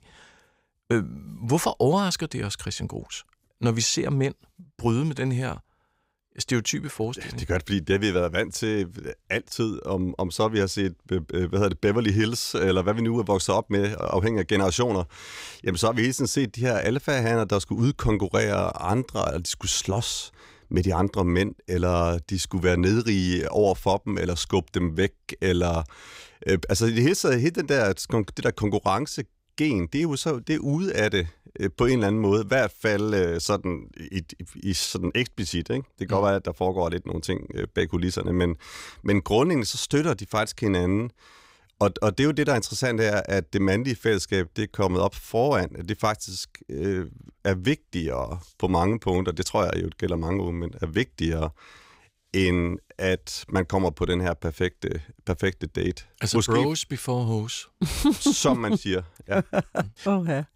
Øh, hvorfor overrasker det os, Christian Grus? Når vi ser mænd bryde med den her stereotype forestilling. Ja, det gør godt fordi det vi har været vant til altid, om, om så har vi har set hvad hedder det, Beverly Hills, eller hvad vi nu er vokset op med, afhængig af generationer. Jamen så har vi hele tiden set de her alfahander, der skulle udkonkurrere andre, eller de skulle slås med de andre mænd, eller de skulle være nedrige over for dem, eller skubbe dem væk, eller... Øh, altså det hele, så, hele den der, det der konkurrencegen, det er jo så det ude af det, på en eller anden måde, i hvert fald sådan, i, i, sådan eksplicit. Det kan godt mm. være, at der foregår lidt nogle ting bag kulisserne, men, men grundlæggende så støtter de faktisk hinanden. Og, og det er jo det, der er interessant her, at det mandlige fællesskab, det er kommet op foran, at det faktisk øh, er vigtigere på mange punkter. Det tror jeg jo, det gælder mange ugen, men er vigtigere end at man kommer på den her perfekte, perfekte date. Altså before hoes. som man siger, ja. Okay.